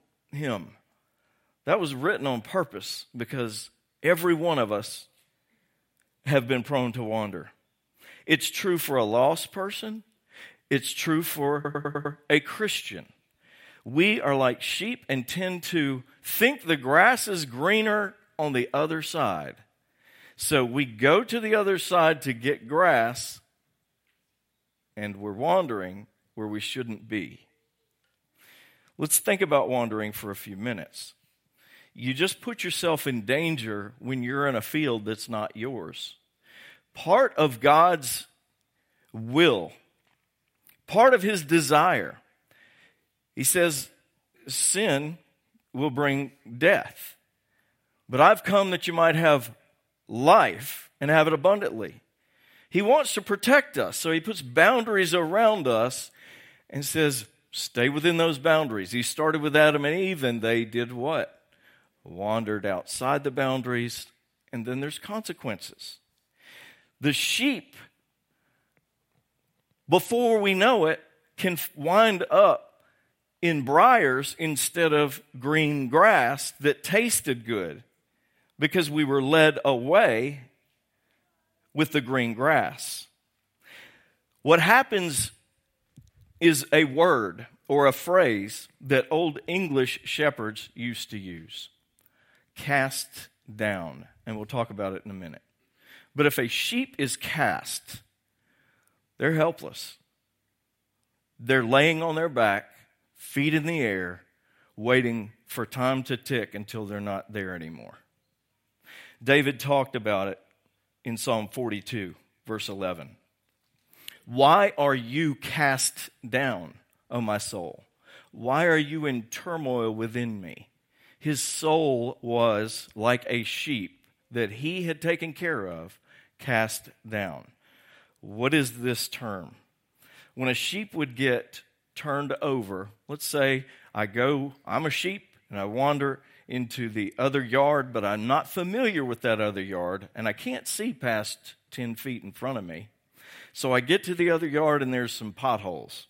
hymn? That was written on purpose because every one of us have been prone to wander. It's true for a lost person, it's true for a Christian. We are like sheep and tend to think the grass is greener on the other side. So we go to the other side to get grass, and we're wandering where we shouldn't be. Let's think about wandering for a few minutes. You just put yourself in danger when you're in a field that's not yours. Part of God's will, part of His desire, He says, Sin will bring death, but I've come that you might have life and have it abundantly. He wants to protect us, so He puts boundaries around us and says, Stay within those boundaries. He started with Adam and Eve, and they did what? Wandered outside the boundaries, and then there's consequences. The sheep, before we know it, can wind up in briars instead of green grass that tasted good because we were led away with the green grass. What happens? Is a word or a phrase that old English shepherds used to use. Cast down. And we'll talk about it in a minute. But if a sheep is cast, they're helpless. They're laying on their back, feet in the air, waiting for time to tick until they're not there anymore. David talked about it in Psalm 42, verse 11. Why are you cast down, o oh my soul? Why are you in turmoil within me? His soul was like a sheep that he had taken care of, cast down. What is this term? When a sheep would get turned over. Let's say I go, I'm a sheep and I wander into the other yard but I'm not familiar with that other yard and I can't see past 10 feet in front of me. So, I get to the other yard and there's some potholes.